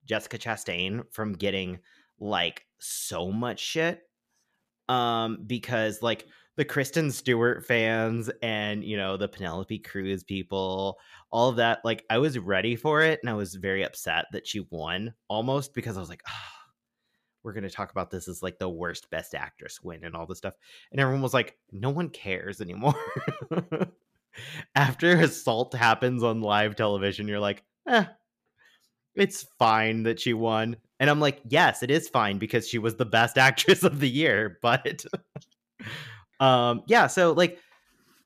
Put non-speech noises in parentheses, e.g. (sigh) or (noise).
Jessica Chastain from getting like so much shit. Um, because, like, the Kristen Stewart fans and, you know, the Penelope Cruz people, all of that, like, I was ready for it. And I was very upset that she won almost because I was like, oh, we're going to talk about this as like the worst best actress win and all this stuff. And everyone was like, no one cares anymore. (laughs) After assault happens on live television, you're like, eh, it's fine that she won. And I'm like, yes, it is fine because she was the best actress of the year. But (laughs) um, yeah, so like